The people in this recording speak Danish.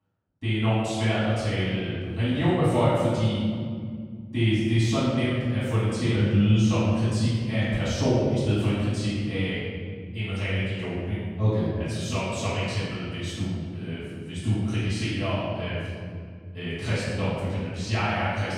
det er enormt svært at tale religion med folk, fordi... Det er, det er så nemt at få det til at lyde som kritik af en person i stedet for en kritik af en religion. Ikke? Okay. Altså som, som eksempel hvis du øh, hvis du kritiserer øh, øh, kristendommen for eksempel hvis jeg er